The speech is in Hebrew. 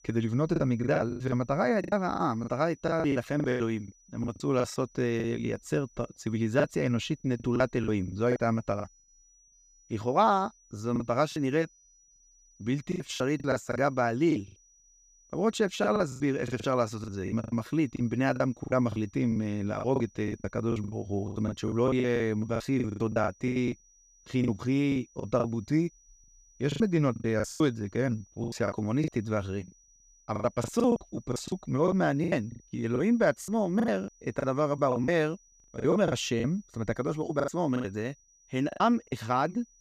כדי לבנות את המגדל, והמטרה הייתה רעה, המטרה הייתה להילחם באלוהים. הם רצו לעשות, לייצר ציוויליזציה אנושית נטולת אלוהים, זו הייתה המטרה. לכאורה, זו מטרה שנראית בלתי אפשרית להשגה בעליל, למרות שאפשר להסביר איך אפשר לעשות את זה. אם אתה מחליט, אם בני אדם כולם מחליטים להרוג את, את הקדוש ברוך הוא, זאת אומרת שהוא לא יהיה מרחיב תודעתי. חינוכי או תרבותי. יש מדינות שיעשו את זה, כן? רוסיה הקומוניסטית ואחרים. אבל הפסוק הוא פסוק מאוד מעניין, כי אלוהים בעצמו אומר את הדבר הבא, אומר, ויאמר השם, זאת אומרת, הקדוש ברוך הוא בעצמו אומר את זה, הן עם אחד